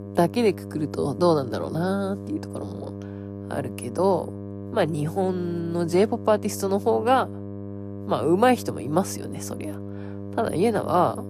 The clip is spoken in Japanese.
だけでくくるとどうなんだろうなっていうところも、あるけど、まあ、日本の J-POP アーティストの方が、まあ、上手い人もいますよね、そりゃ。ただ、エナは